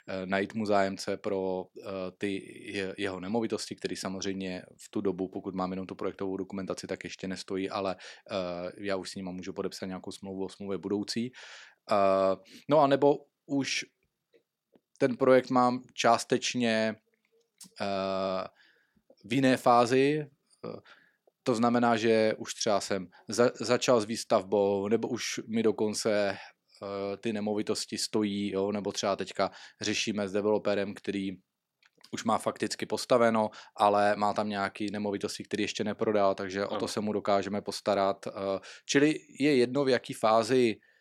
najít mu zájemce pro ty jeho nemovitosti, který samozřejmě v tu dobu, pokud máme jenom tu projektovou dokumentaci, tak ještě nestojí, ale já už s ním můžu podepsat nějakou smlouvu o smlouvě budoucí. Uh, no a nebo už ten projekt mám částečně uh, v jiné fázi, uh, to znamená, že už třeba jsem za- začal s výstavbou, nebo už mi dokonce uh, ty nemovitosti stojí, jo? nebo třeba teďka řešíme s developerem, který už má fakticky postaveno, ale má tam nějaký nemovitosti, které ještě neprodal, takže no. o to se mu dokážeme postarat. Uh, čili je jedno, v jaký fázi...